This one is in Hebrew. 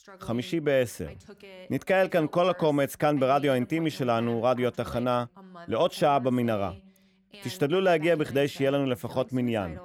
חמישי בעשר. נתקהל כאן כל הקומץ, כאן ברדיו האינטימי שלנו, רדיו התחנה, לעוד שעה במנהרה. תשתדלו להגיע בכדי שיהיה לנו לפחות מניין.